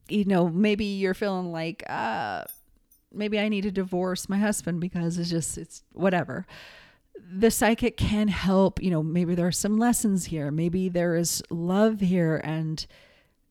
you know maybe you're feeling like uh maybe i need to divorce my husband because it's just it's whatever the psychic can help you know maybe there are some lessons here maybe there is love here and